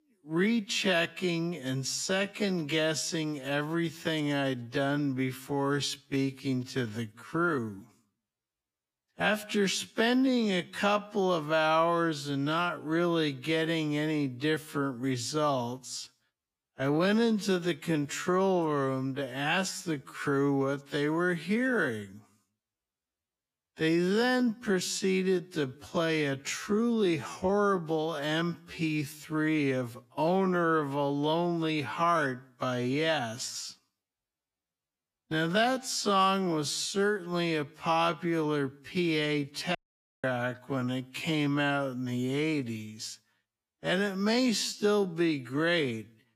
rechecking and second guessing everything i'd done before speaking to the crew after spending a couple of hours and not really getting any different results i went into the control room to ask the crew what they were hearing. They then proceeded to play a truly horrible MP3 of Owner of a Lonely Heart by Yes. Now, that song was certainly a popular PA test track when it came out in the 80s, and it may still be great,